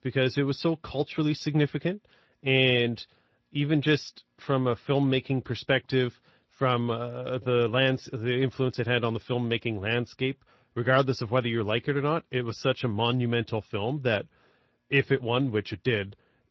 because it was so culturally significant, and even just from a filmmaking perspective, from uh, the lands, the influence it had on the filmmaking landscape, regardless of whether you like it or not, it was such a monumental film that, if it won, which it did,